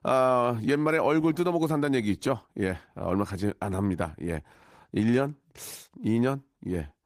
어, 옛말에 얼굴 뜯어먹고 산다는 얘기 있죠. 예, 얼마 가지 안 합니다. 예. 1년, 2년, 예.